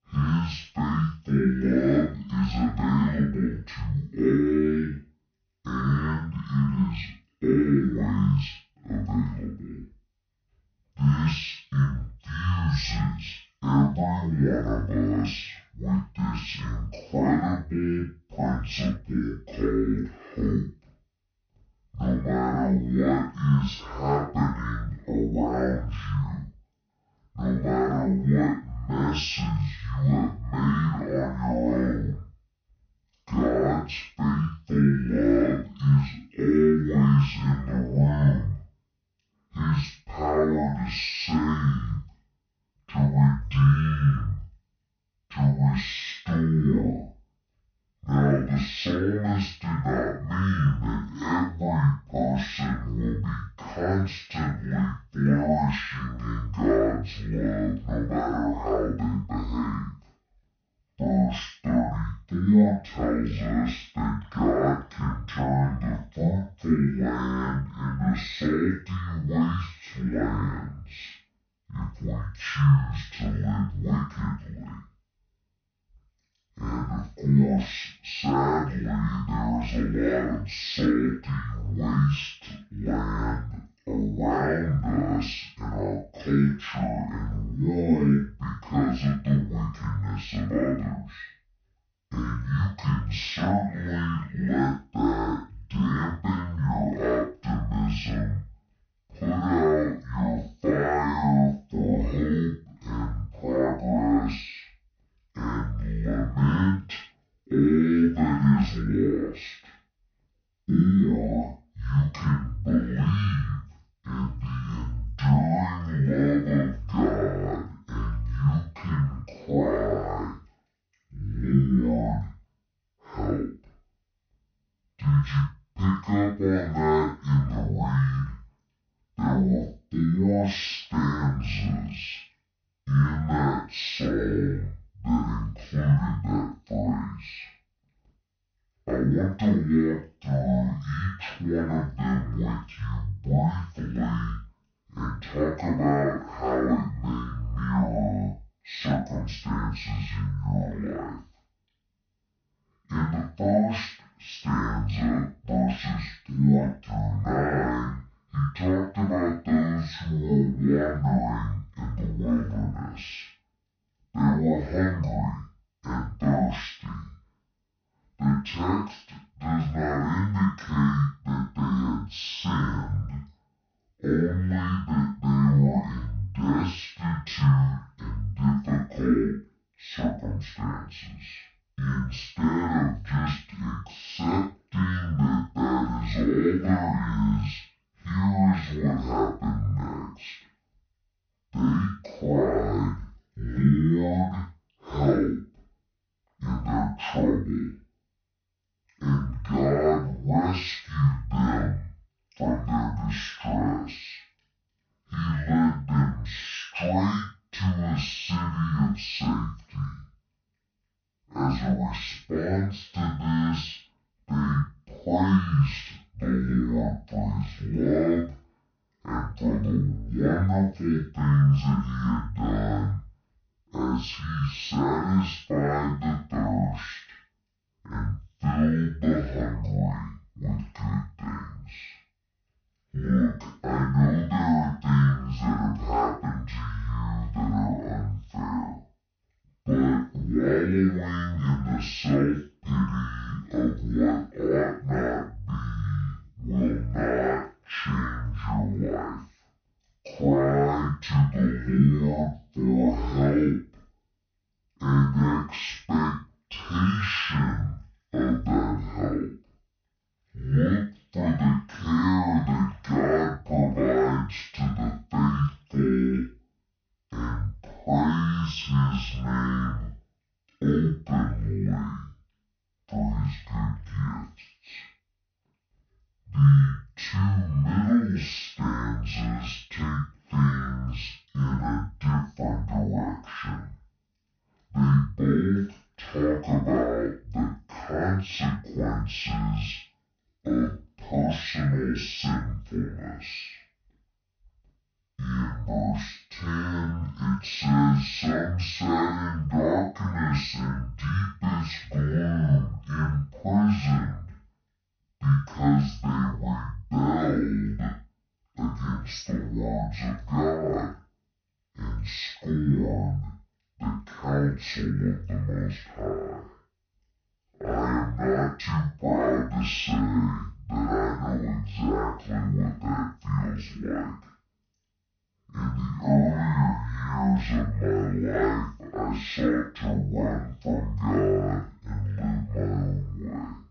His faithful love is available to all, and it is always available. This infuses every one of us with this incredible principle called hope. No matter what is happening around you, no matter what messes you have made on your own, God's faithful love is always in the room. His power to save, to redeem, to restore. Now, the psalmist did not mean that every person will be constantly flourishing in God's love no matter how they behave. Verse 34 tells us that God can turn the fruitful land into salty wastelands if we choose to live wickedly. And of course, sadly, there is a lot of salty wasteland around us in our culture and world because of the wickedness of others. And you can certainly let that dampen your optimism, put out your fire for hope and progress, and lament all that is lost. Or you can believe in the enduring love of God and you can cry, Lord, help. Did you pick up on that in the read? There were four stanzas in that psalm that included that phrase. I want to walk through each one of them with you briefly and talk about how it may mirror circumstances in your life. In the first stanza, verses 4 through 9, he talked about those who were wandering in the wilderness. They were hungry and thirsty. The text does not indicate that they had sinned. Only that they were in destitute and difficult circumstances. Instead of just accepting that that is all there is, here is what happened next. They cried, Lord, help in their trouble. And God rescued them from their distress. He led them straight to a city of safety. As a response to this, they praised the Lord for his love and for the wonderful things that he had done as he satisfied the thirst and filled the hungry with good things. Look, I know there are things that have happened to you that are unfair, but wallowing in the self pity of what ought not be will not change your life. Cry to the Lord for help and expectation of that help. Look for the care that God provides to the faithful and praise His name openly for His good gifts. The two middle stanzas take things in a different direction. They both talk about the consequences. Of personal sinfulness. In verse 10, it says, Some sat in darkness and deepest gloom, imprisoned, because they rebelled against the words of God and scorned the counsel of the Most High. I am not too proud to say that I know exactly what that feels like. In the earlier years of my life, I sought to run from God and live my own way.